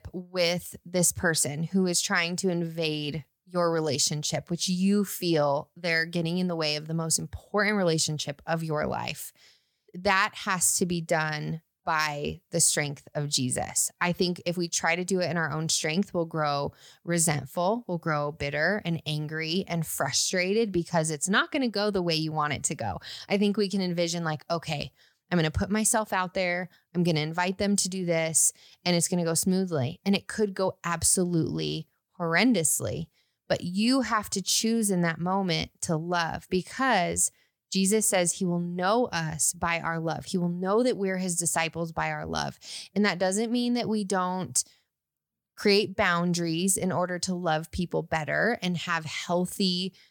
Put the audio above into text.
with this person who is trying to invade your relationship which you feel they're getting in the way of the most important relationship of your life that has to be done By the strength of Jesus. I think if we try to do it in our own strength, we'll grow resentful, we'll grow bitter and angry and frustrated because it's not going to go the way you want it to go. I think we can envision, like, okay, I'm going to put myself out there, I'm going to invite them to do this, and it's going to go smoothly. And it could go absolutely horrendously, but you have to choose in that moment to love because. Jesus says he will know us by our love. He will know that we're his disciples by our love. And that doesn't mean that we don't create boundaries in order to love people better and have healthy